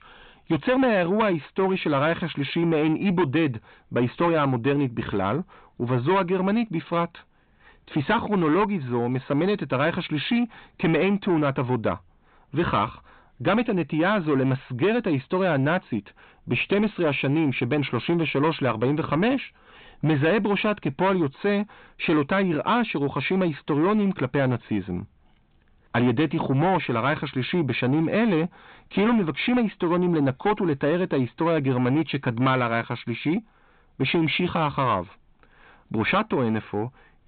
יוצר מהאירוע ההיסטורי של הרייך השלישי מעין אי בודד בהיסטוריה המודרנית בכלל, ובזו הגרמנית בפרט. תפיסה כרונולוגית זו מסמנת את הרייך השלישי כמעין תאונת עבודה. וכך, גם את הנטייה הזו למסגר את ההיסטוריה הנאצית ב-12 השנים שבין 33 ל-45, מזהה ברושת כפועל יוצא של אותה יראה שרוחשים ההיסטוריונים כלפי הנאציזם. על ידי תיחומו של הרייך השלישי בשנים אלה, כאילו מבקשים ההיסטוריונים לנקות ולתאר את ההיסטוריה הגרמנית שקדמה לרייך השלישי, ושהמשיכה אחריו. ברושה טוען אפוא,